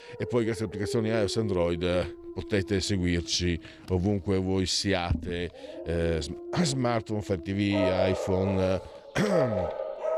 e poi grazie alle applicazioni iOS Android Potete seguirci ovunque voi siate, eh, smartphone, tv, iphone,